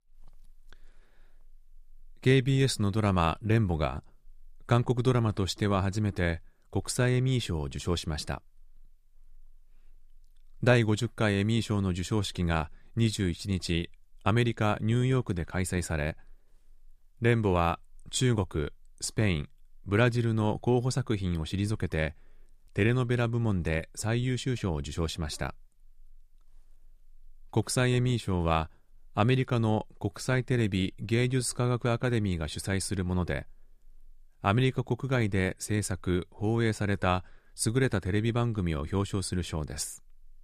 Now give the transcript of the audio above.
50回エミー賞の授賞式が21日アメリカ・ニューヨークで開催されレンボは中国、スペインブラジルの候補作品を退けてテレノベラ部門で最優秀賞を受賞しました。国際エミー賞はアメリカの国際テレビ芸術科学アカデミーが主催するものでアメリカ国外で制作・放映された優れたテレビ番組を表彰する賞です